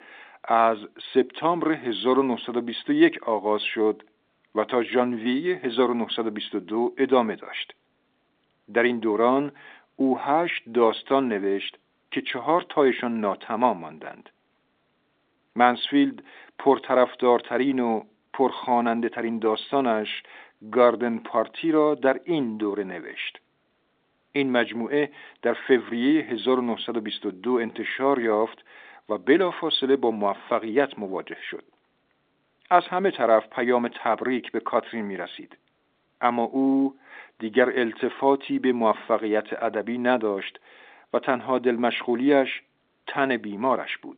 از سپتامبر 1921 آغاز شد و تا ژانویه 1922 ادامه داشت. در این دوران او هشت داستان نوشت که چهار تایشان ناتمام ماندند. منسفیلد پرطرفدارترین و پرخاننده ترین داستانش گاردن پارتی را در این دوره نوشت. این مجموعه در فوریه 1922 انتشار یافت و بلافاصله با موفقیت مواجه شد. از همه طرف پیام تبریک به کاترین می رسید. اما او دیگر التفاتی به موفقیت ادبی نداشت و تنها دل تن بیمارش